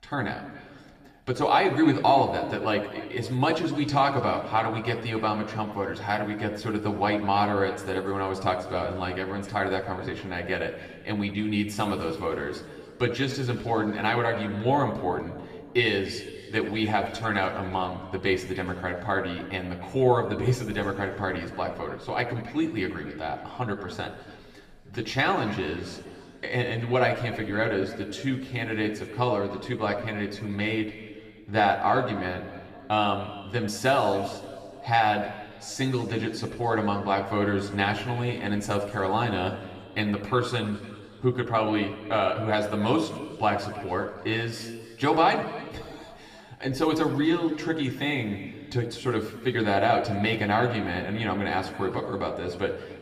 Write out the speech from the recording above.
turnout. but so i agree with all of that, that like as much as we talk about how do we get the obama-trump voters, how do we get sort of the white moderates that everyone always talks about, and like everyone's tired of that conversation, i get it, and we do need some of those voters. but just as important, and i would argue more important, is that we have turnout among the base of the Democratic Party, and the core of the base of the Democratic Party is black voters. So I completely agree with that 100%. The challenge is, and, and what I can't figure out is the two candidates of color, the two black candidates who made that argument, um, themselves had single digit support among black voters nationally and in South Carolina. And the person who could probably, uh, who has the most black support, is Joe Biden. And so it's a real tricky thing to, to sort of figure that out, to make an argument, and you know, I'm going to ask Cory Booker about this, but